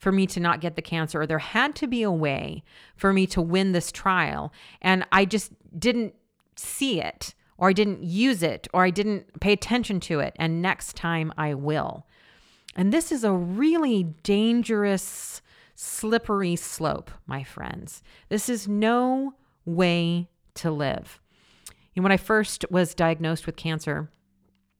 for me to not get the cancer or there had to be a way for me to win this trial and I just didn't see it or I didn't use it or I didn't pay attention to it and next time I will and this is a really dangerous slippery slope my friends this is no way to live and you know, when I first was diagnosed with cancer